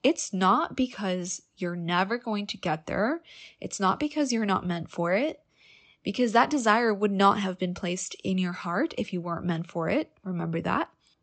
it's not because you're never going to get there. It's not because you're not meant for it, because that desire would not have been placed in your heart if you weren't meant for it. Remember that.